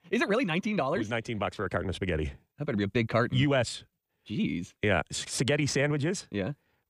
is it really nineteen dollars? It was nineteen bucks for a carton of spaghetti. That better be a big carton. U.S. Jeez. Yeah, spaghetti sandwiches. Yeah.